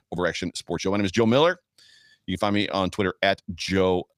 Overreaction Sports Show. My name is Joe Miller. You can find me on Twitter at Joe